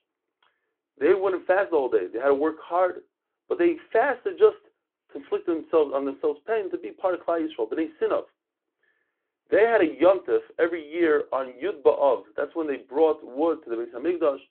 they wouldn't fast the whole day. They had to work hard. But they fasted just to inflict themselves on themselves pain to be part of Klal Yisrael. They had a yontif every year on Yud Bav. That's when they brought wood to the Beis Hamikdash.